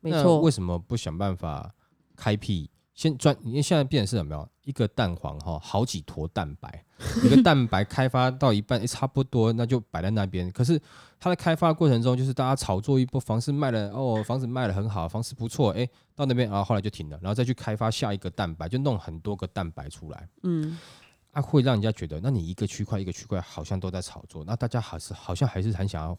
那为什么不想办法开辟？先转，因为现在变的是什么？一个蛋黄哈，好几坨蛋白，一个蛋白开发到一半、欸，差不多，那就摆在那边。可是它的开发过程中，就是大家炒作一波房子卖了，哦，房子卖的很好，房子不错，诶，到那边然後,后来就停了，然后再去开发下一个蛋白，就弄很多个蛋白出来。嗯，它会让人家觉得，那你一个区块一个区块好像都在炒作，那大家还是好像还是很想要